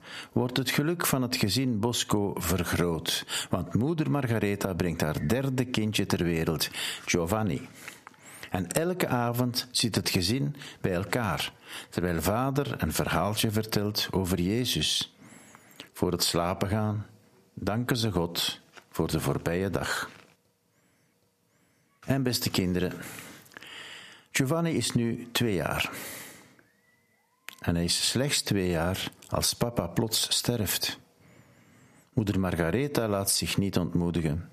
wordt het geluk van het gezin Bosco vergroot. Want moeder Margaretha brengt haar derde kindje ter wereld, Giovanni. En elke avond zit het gezin bij elkaar, terwijl vader een verhaaltje vertelt over Jezus. Voor het slapen gaan danken ze God voor de voorbije dag. En beste kinderen, Giovanni is nu twee jaar. En hij is slechts twee jaar als papa plots sterft. Moeder Margaretha laat zich niet ontmoedigen.